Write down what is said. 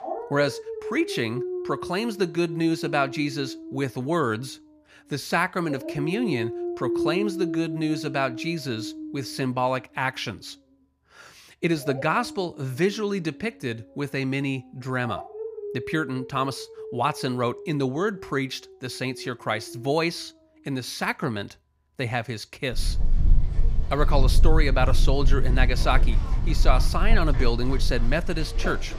Whereas preaching proclaims the good news about Jesus with words, the sacrament of communion proclaims the good news about Jesus with symbolic actions. It is the gospel visually depicted with a mini-drama. The Puritan Thomas Watson wrote: In the word preached, the saints hear Christ's voice. In the sacrament, they have his kiss. I recall a story about a soldier in Nagasaki. He saw a sign on a building which said Methodist Church.